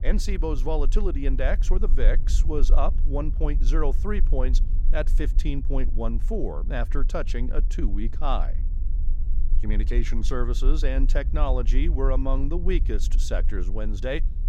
and CBO's Volatility Index, or the VIX, was up 1.03 points at 15.14 after touching a two week high. Communication services and technology were among the weakest sectors Wednesday,